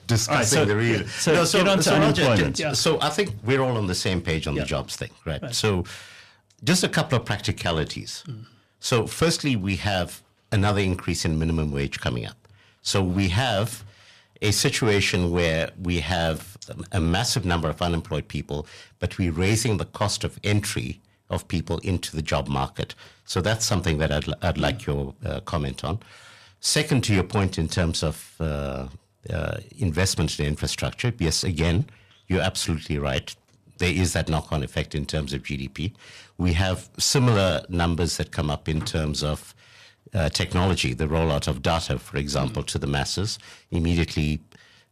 discussing right. so, the real. So, no, so, so, so, yeah. so I think we're all on the same page on yeah. the jobs thing, right? right? So just a couple of practicalities. Mm-hmm. So firstly, we have another increase in minimum wage coming up. So we have a situation where we have a massive number of unemployed people, but we're raising the cost of entry. Of people into the job market. So that's something that I'd, I'd like your uh, comment on. Second, to your point in terms of uh, uh, investment in infrastructure, yes, again, you're absolutely right. There is that knock on effect in terms of GDP. We have similar numbers that come up in terms of uh, technology. The rollout of data, for example, mm-hmm. to the masses immediately